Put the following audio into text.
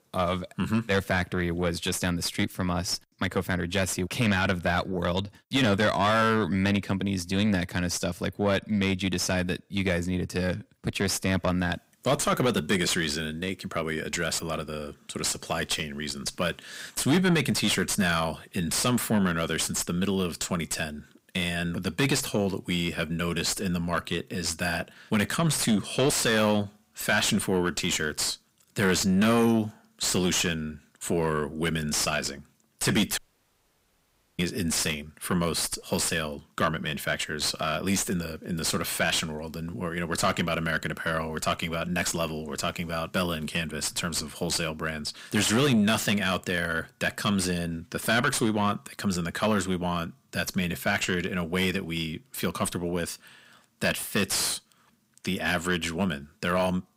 of. Mm -hmm. Their factory was just down the street from us. My co-founder Jesse came out of that world. You know, there are many companies doing that kind of stuff. Like, what made you decide that you guys needed to put your stamp on that? I'll talk about the biggest reason, and Nate can probably address a lot of the sort of supply chain reasons. But so we've been making t shirts now in some form or another since the middle of 2010. And the biggest hole that we have noticed in the market is that when it comes to wholesale fashion forward t shirts, there is no solution for women's sizing to be totally sizing is insane for most wholesale garment manufacturers uh, at least in the in the sort of fashion world and we're, you know we're talking about american apparel we're talking about next level we're talking about bella and canvas in terms of wholesale brands there's really nothing out there that comes in the fabrics we want that comes in the colors we want that's manufactured in a way that we feel comfortable with that fits the average woman they're all